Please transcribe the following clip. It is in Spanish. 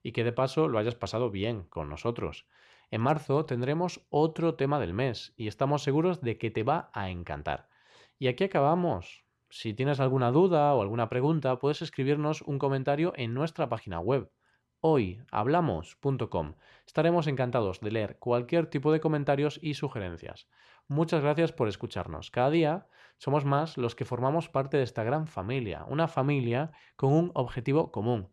y que de paso lo hayas pasado bien con nosotros. En marzo tendremos otro tema del mes y estamos seguros de que te va a encantar. Y aquí acabamos. Si tienes alguna duda o alguna pregunta, puedes escribirnos un comentario en nuestra página web. Hoyhablamos.com. Estaremos encantados de leer cualquier tipo de comentarios y sugerencias. Muchas gracias por escucharnos. Cada día somos más los que formamos parte de esta gran familia, una familia con un objetivo común: